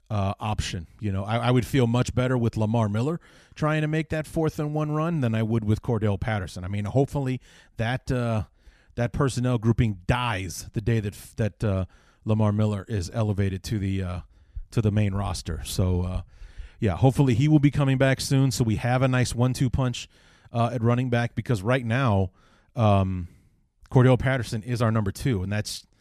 uh, option. You know, I, I would feel much better with Lamar Miller trying to make that fourth and one run than I would with Cordell Patterson. I mean, hopefully that uh, that personnel grouping dies the day that that. Uh, Lamar Miller is elevated to the, uh, to the main roster. So uh, yeah, hopefully he will be coming back soon. so we have a nice 1-2 punch uh, at running back because right now um, Cordell Patterson is our number two and that's